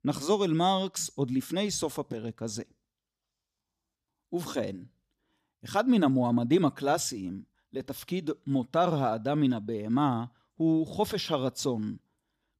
נחזור אל מרקס עוד לפני סוף הפרק הזה. ובכן, אחד מן המועמדים הקלאסיים לתפקיד מותר האדם מן הבהמה הוא חופש הרצון.